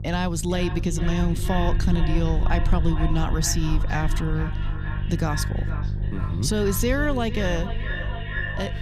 and I was late because of my own fault, kind of deal, I probably would not receive after the gospel. Mm-hmm. So is there like a, a